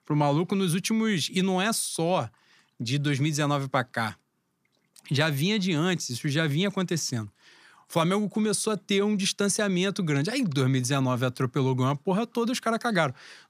para o maluco nos últimos, e não é só de 2019 para cá. Já vinha de antes, isso já vinha acontecendo. O Flamengo começou a ter um distanciamento grande. Aí, em 2019, atropelou, uma porra toda, os caras cagaram.